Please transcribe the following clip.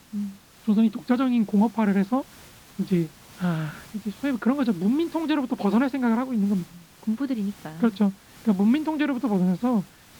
음. 조선이 독자적인 공업화를 해서 이제 아 이제 소위 그런 거죠 문민 통제로부터 벗어날 생각을 하고 있는 겁니다. 군부들이니까. 그렇죠. 그러니까 문민 통제로부터 벗어나서